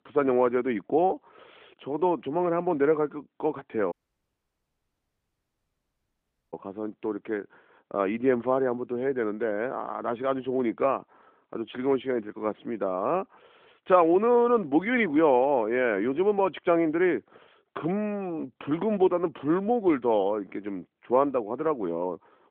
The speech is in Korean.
부산 영화제도 있고 저도 조만간 한번 내려갈 것 같아요. 가서 또 이렇게 아, EDM 파리 한번 또 해야 되는데 아, 날씨가 아주 좋으니까 아주 즐거운 시간이 될것 같습니다. 자, 오늘은 목요일이고요 예, 요즘은 뭐 직장인들이 금, 불금보다는 불목을 더 이렇게 좀 좋아한다고 하더라고요